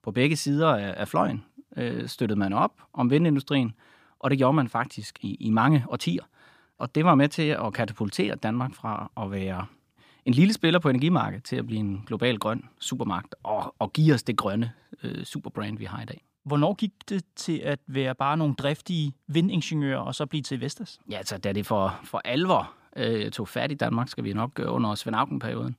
På begge sider af fløjen øh, støttede man op om vindindustrien, og det gjorde man faktisk i, i mange årtier. Og det var med til at katapultere Danmark fra at være en lille spiller på energimarkedet til at blive en global grøn supermagt og, og give os det grønne øh, superbrand, vi har i dag. Hvornår gik det til at være bare nogle driftige vindingeniører og så blive til Vestas? Ja, så altså, da det for, for alvor øh, tog fat i Danmark, skal vi nok gøre under Svend perioden